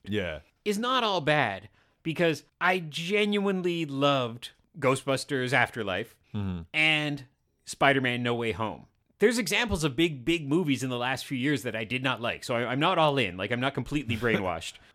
yeah, is not all bad. Because I genuinely loved Ghostbusters Afterlife mm-hmm. and Spider Man No Way Home. There's examples of big, big movies in the last few years that I did not like. So I, I'm not all in. Like, I'm not completely brainwashed.